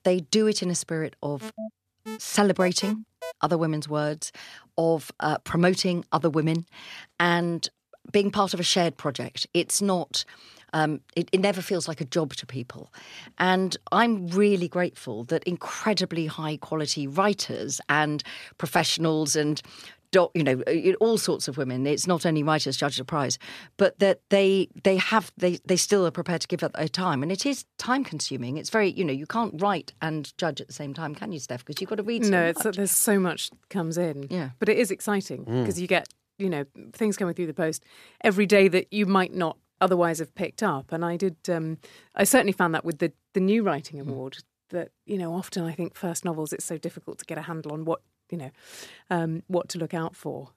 they do it in a spirit of celebrating other women's words, of uh, promoting other women and being part of a shared project. It's not... Um, it, it never feels like a job to people, and I'm really grateful that incredibly high quality writers and professionals and, do, you know, all sorts of women. It's not only writers judge a prize, but that they they have they they still are prepared to give up their time. And it is time consuming. It's very you know you can't write and judge at the same time, can you, Steph? Because you've got to read. No, much. it's that there's so much comes in. Yeah, but it is exciting because mm. you get you know things coming through the post every day that you might not. Otherwise, have picked up, and I did. Um, I certainly found that with the, the new writing award. That you know, often I think first novels, it's so difficult to get a handle on what you know, um, what to look out for,